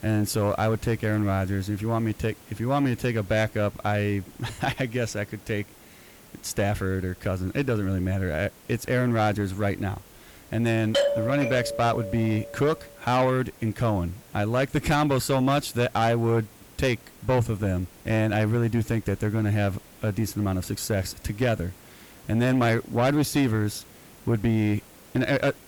And so I would take Aaron Rodgers. And if, you take, if you want me to take a backup, I, I guess I could take Stafford or Cousins. It doesn't really matter. It's Aaron Rodgers right now. And then the running back spot would be Cook, Howard, and Cohen. I like the combo so much that I would take both of them, and I really do think that they're going to have a decent amount of success together. And then my wide receivers would be, and I, I,